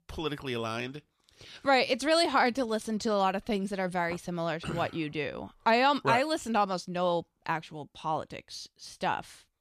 politically aligned. Right. It's really hard to listen to a lot of things that are very similar to what you do. I, um, right. I listen to almost no actual politics stuff